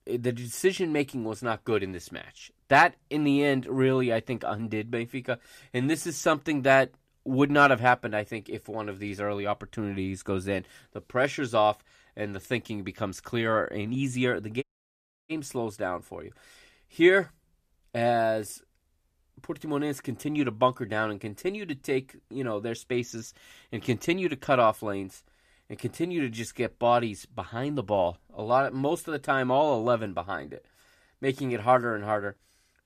the decision making was not good in this match. That, in the end, really I think, undid Benfica. And this is something that would not have happened, I think, if one of these early opportunities goes in, the pressure's off, and the thinking becomes clearer and easier. The game slows down for you. Here, as Portimonense continue to bunker down and continue to take, you know, their spaces and continue to cut off lanes and continue to just get bodies behind the ball. A lot most of the time all 11 behind it. Making it harder and harder.